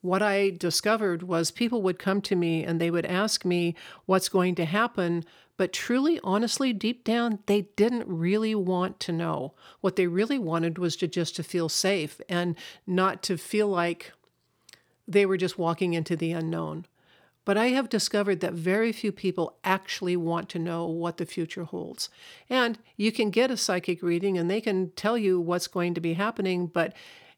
what I discovered was people would come to me and they would ask me what's going to happen, but truly honestly deep down they didn't really want to know. What they really wanted was to just to feel safe and not to feel like they were just walking into the unknown. But I have discovered that very few people actually want to know what the future holds. And you can get a psychic reading and they can tell you what's going to be happening, but